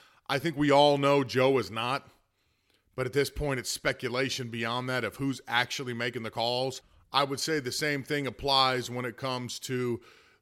I think we all know Joe is not, but at this point, it's speculation beyond that of who's actually making the calls. I would say the same thing applies when it comes to